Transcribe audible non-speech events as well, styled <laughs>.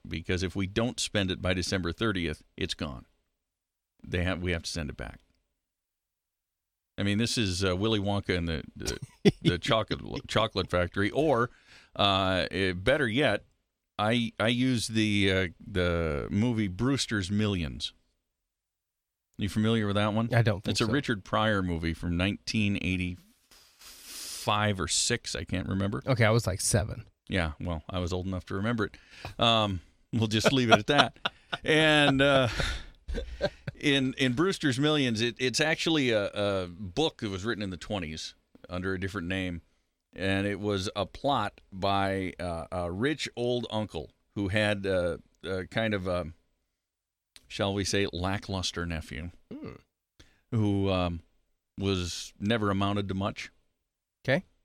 because if we don't spend it by December 30th, it's gone. They have. We have to send it back. I mean, this is uh, Willy Wonka and the the, the <laughs> chocolate chocolate factory. Or, uh, it, better yet, I I use the uh, the movie Brewster's Millions. Are you familiar with that one? I don't. Think it's so. a Richard Pryor movie from nineteen eighty five or six. I can't remember. Okay, I was like seven. Yeah, well, I was old enough to remember it. Um, we'll just leave it at that. <laughs> and. Uh, <laughs> in in Brewster's Millions it, it's actually a, a book that was written in the 20s under a different name and it was a plot by uh, a rich old uncle who had a, a kind of a shall we say lackluster nephew Ooh. who um, was never amounted to much, okay